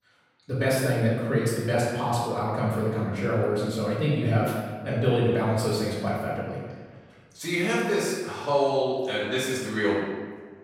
the best thing that creates the best possible outcome for the common shareholders and so I think you have an ability to balance those things quite effectively so you have this whole and this is the real